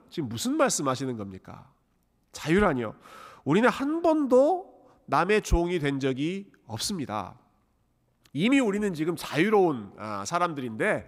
지금 무슨 말씀하시는 겁니까? 자유라니요? 우리는 한 번도 남의 종이 된 적이 없습니다 이미 우리는 지금 자유로운 사람들인데